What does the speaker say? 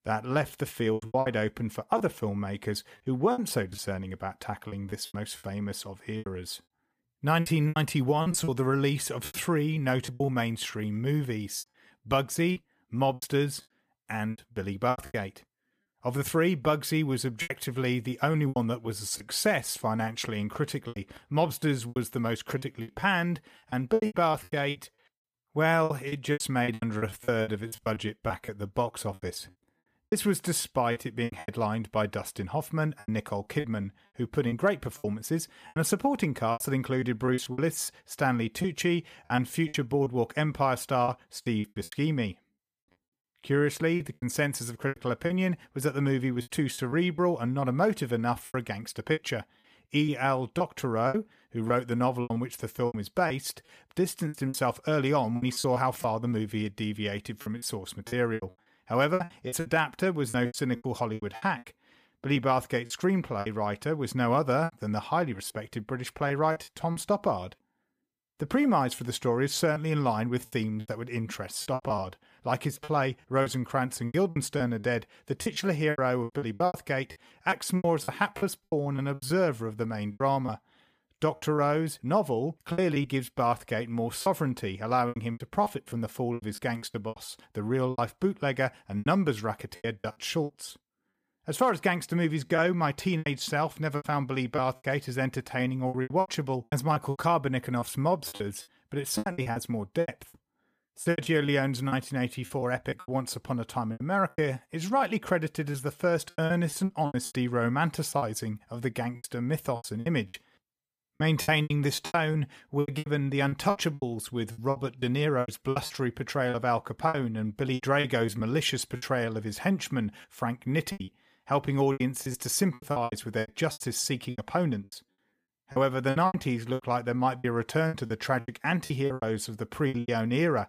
That left the field wide open for other filmmakers who weren't so discerning about tackling this most famous of heroes. 1991 saw the release of three notable mainstream movies Bugsy, Mobsters, and Billy Bathgate. Of the three, Bugsy was objectively the only one that was a success financially and critically. Mobsters was the most critically panned, and Billy Bathgate, well, it just made under a third of its budget back at the box office. This was despite it being headlined by Dustin Hoffman and Nicole Kidman, who put in great performances, and a supporting cast that included Bruce Willis, Stanley Tucci, and future Boardwalk Empire star Steve Buscemi. Curiously, the consensus of critical opinion was that the movie was too cerebral and not emotive enough for a gangster picture. E. L. Doctorow, who wrote the novel on which the film is based, distanced himself early on when he saw how far the movie had deviated from its source material. However, its adapter was no cynical Hollywood hack. Billy Bathgate's screenplay writer was no other than the highly respected British playwright Tom Stoppard. The premise for the story is certainly in line with themes that would interest Stoppard. Like his play Rosencrantz and Guildenstern are Dead, the titular hero of Billy Bathgate acts more as a hapless pawn and observer of the main drama. Dr. Rose's novel clearly gives Bathgate more sovereignty, allowing him to profit from the fall of his gangster boss, the real-life bootlegger and numbers racketeer Dutch Schultz. As far as gangster movies go, my teenage self never found Billy Bathgate as entertaining or rewatchable as Michael Carboneckinoff's Mobsters, but it certainly has more depth. Sergio Leone's 1984 epic Once Upon a Time in America is rightly credited as the first earnest and honesty romanticizing of the gangster mythos and image. Maintaining this tone, we're given the untouchables with Robert De Niro's blustery portrayal of Al Capone and Billy Drago's malicious portrayal of his henchman, Frank Nitti, helping audiences to sympathise with their justice-seeking opponents. However, the 90s looked like there might be a return to the tragic anti-heroes of the pre-Leone era,